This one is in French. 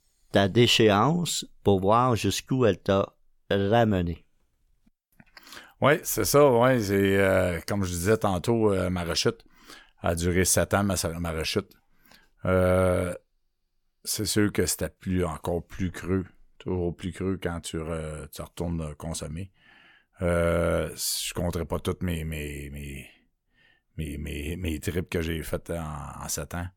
ta déchéance pour voir jusqu'où elle t'a ramené. Oui, c'est ça, oui, euh, comme je disais tantôt, euh, ma rechute a duré sept ans, ma, ma rechute. Euh, c'est sûr que c'était plus encore plus creux, toujours plus creux quand tu, re, tu retournes consommer. Euh, je compterai pas toutes mes, mes, mes, mes, mes tripes que j'ai faites en sept ans.